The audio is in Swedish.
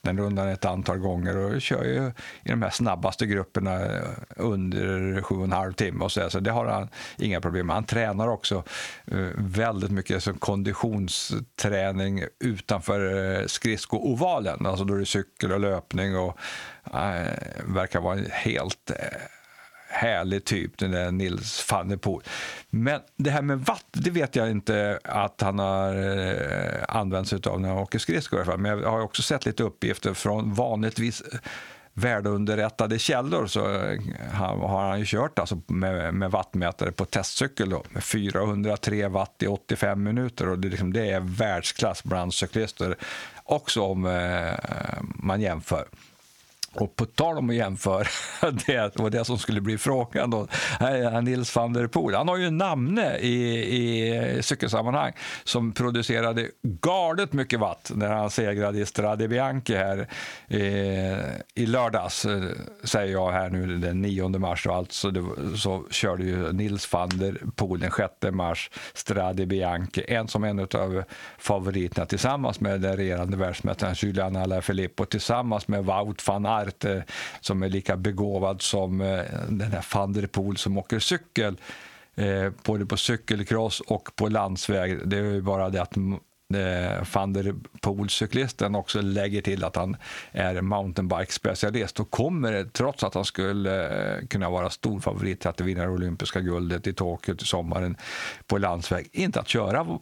ett antal gånger och kör ju i de här snabbaste grupperna under sju och en halv timme. Och så. så det har han inga problem med. Han tränar också väldigt mycket som konditionsträning utanför skridsko-ovalen. Alltså då är det cykel och löpning och Verkar vara en helt härlig typ, den där Nils fann i på. Men det här med vatt det vet jag inte att han har använt sig utav när han åker skridskor. Men jag har också sett lite uppgifter från vanligtvis värdeunderrättade källor så har han ju kört alltså, med vattmätare med på testcykel. Då, med 403 watt i 85 minuter och det är, liksom, det är världsklass bland cyklister. också om eh, man jämför. Och på tal om att jämföra det och det som skulle bli frågan då. Nils van der Poel, han har ju en namne i, i cykelsammanhang som producerade galet mycket vatt när han segrade i Strade Bianchi här. Eh, I lördags, eh, säger jag här nu, den 9 mars och alltså så körde ju Nils Fander, der den 6 mars, Strade Bianche, en som en av favoriterna tillsammans med den regerande världsmästaren Julian och tillsammans med Wout van Aert som är lika begåvad som eh, den här van der Polen, som åker cykel. Eh, både på cykelcross och på landsväg, det är ju bara det att van cyklisten också lägger till att han är mountainbike-specialist och kommer, trots att han skulle kunna vara stor favorit att vinna det olympiska guldet i Tokyo i sommaren på landsväg, inte att köra